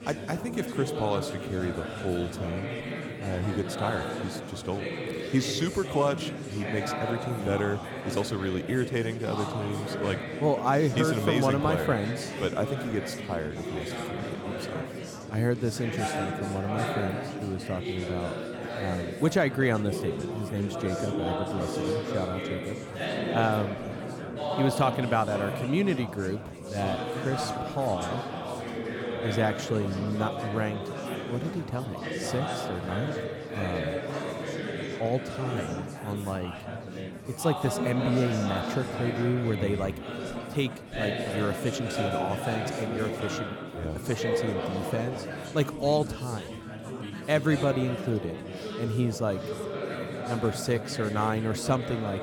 I, I think if Chris Paul has to carry the whole team, uh, he gets tired. He's just old. He's super clutch. He makes every team yeah. better. He's also really irritating to other teams. Like, well, I heard he's an from one of my player, friends, but I think he gets tired if he has to carry it himself. I heard this interesting from one of my friends who was talking about, um, which I agree on this statement. His name's Jacob, avid listener. Shout out, Jacob. Um, he was talking about at our community group that Chris Paul is actually not ranked, what did he tell me? Sixth or ninth? Uh, all time on like, it's like this NBA metric they do where they mm-hmm. like take like your efficiency in offense and your efficient yeah. efficiency in defense, like all time, everybody included, and he's like number six or nine or something